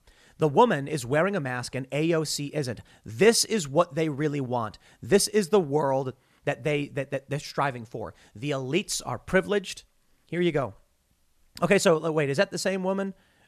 the woman is wearing a mask and aoc isn't this is what they really want this is the world that they that, that they're striving for the elites are privileged here you go okay so oh, wait is that the same woman